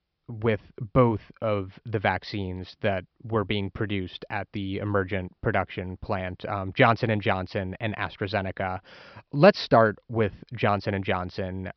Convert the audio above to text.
with both of the vaccines that were being produced at the emergent production plant um, johnson & johnson and astrazeneca let's start with johnson & johnson